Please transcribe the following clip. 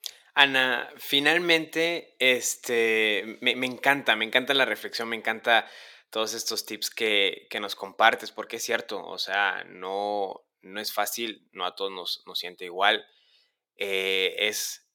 Ana, finalmente este, me, me encanta, me encanta la reflexión, me encanta todos estos tips que, que nos compartes, porque es cierto, o sea, no, no es fácil, no a todos nos, nos siente igual, eh, es